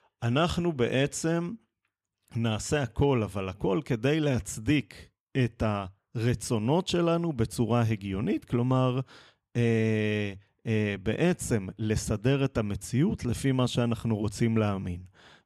אנחנו בעצם נעשה הכל, אבל הכל, כדי להצדיק את הרצונות שלנו בצורה הגיונית, כלומר, אה, אה, בעצם לסדר את המציאות לפי מה שאנחנו רוצים להאמין.